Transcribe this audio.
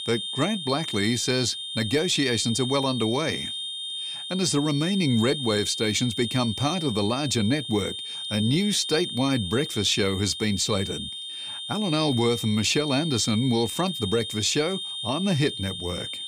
but Grant Blackley says negotiations are well underway and as the remaining red wave stations become part of the larger network a new statewide breakfast show has been slated alan alworth and michelle anderson will front the breakfast show on the hit network